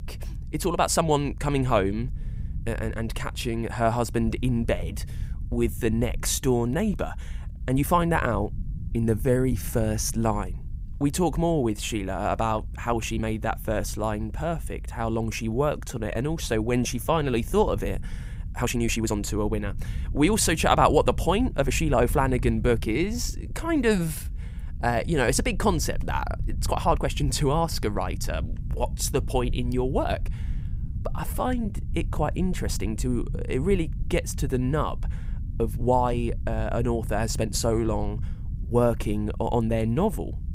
it's all about someone coming home and, and catching her husband in bed with the next door neighbour. and you find that out in the very first line. We talk more with Sheila about how she made that first line perfect, how long she worked on it, and also when she finally thought of it, how she knew she was onto a winner. We also chat about what the point of a Sheila O'Flanagan book is. Kind of, uh, you know, it's a big concept. That it's quite a hard question to ask a writer: what's the point in your work? But I find it quite interesting. To it really gets to the nub of why uh, an author has spent so long. Working on their novel.